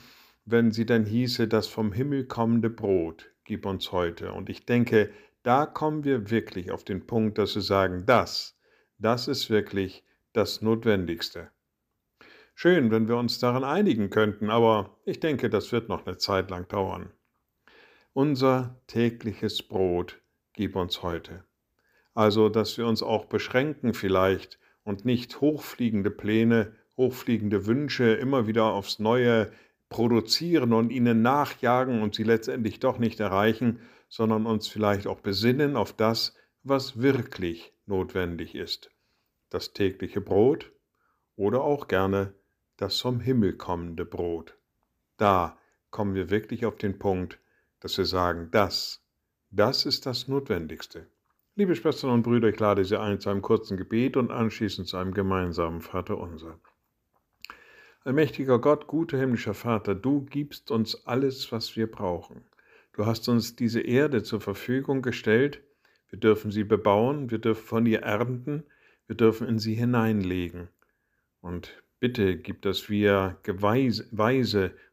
wenn sie dann hieße, das vom Himmel kommende Brot gib uns heute. Und ich denke, da kommen wir wirklich auf den Punkt, dass wir sagen, das, das ist wirklich das Notwendigste. Schön, wenn wir uns daran einigen könnten, aber ich denke, das wird noch eine Zeit lang dauern. Unser tägliches Brot gib uns heute. Also dass wir uns auch beschränken vielleicht und nicht hochfliegende Pläne, hochfliegende Wünsche immer wieder aufs Neue produzieren und ihnen nachjagen und sie letztendlich doch nicht erreichen, sondern uns vielleicht auch besinnen auf das, was wirklich notwendig ist. Das tägliche Brot oder auch gerne das vom Himmel kommende Brot. Da kommen wir wirklich auf den Punkt, dass wir sagen, das, das ist das Notwendigste. Liebe Schwestern und Brüder, ich lade Sie ein zu einem kurzen Gebet und anschließend zu einem gemeinsamen Vaterunser. Allmächtiger Gott, guter himmlischer Vater, du gibst uns alles, was wir brauchen. Du hast uns diese Erde zur Verfügung gestellt. Wir dürfen sie bebauen. Wir dürfen von ihr ernten. Wir dürfen in sie hineinlegen. Und bitte gib, dass wir geweise, weise